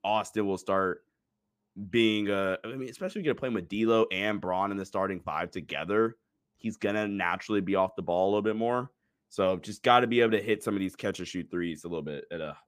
Austin will start being a. Uh, I mean, especially going to play with Delo and Braun in the starting five together, he's gonna naturally be off the ball a little bit more. So just got to be able to hit some of these catch and shoot threes a little bit at a,